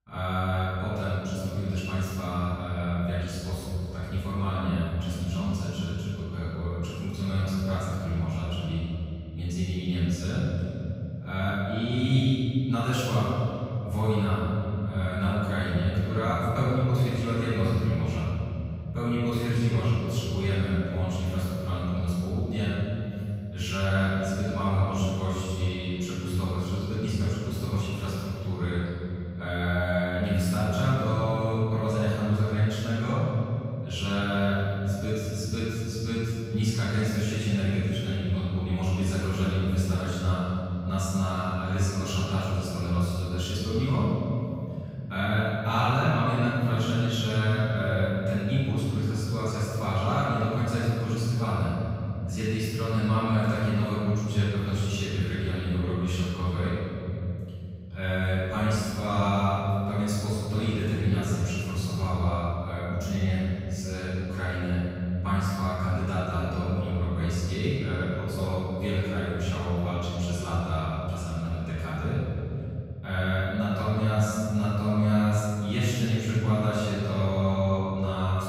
Potem przystąpiły też państwa w jakiś sposób tak nieformalnie uczestniczące czy, czy, czy funkcjonujące w pracach Turingorza, czyli m.in. Niemcy. I nadeszła wojna na Ukrainie, która w pełni potwierdziła diagnozę Trójmorza. W pełni potwierdziła, że potrzebujemy połączeń infrastrukturalnych północ-południe, że zbyt małe możliwości przepustowości, że zbyt niska przepustowość infrastruktury e- nie wystarcza do prowadzenia handlu zagranicznego, że zbyt, zbyt, zbyt niska gęstość sieci energetycznej na linii północ-południe może być zagrożeniem wystawiać na nas na ryzyko szantażu ze strony Rosji, co też się spełniło. Ale mam jednak wrażenie, że ten impuls, który ta sytuacja stwarza, nie do końca jest wykorzystywany. Z jednej strony mamy takie nowe poczucie pewności siebie w regionie w Europie Środkowej. Państwa w pewien sposób to ich determinacja przeforsowała uczynienie z Ukrainy państwa kandydata do Unii Europejskiej, o co wiele krajów musiało walczyć przez lata, czasami nawet dekady. Natomiast, natomiast jeszcze nie przekłada się to na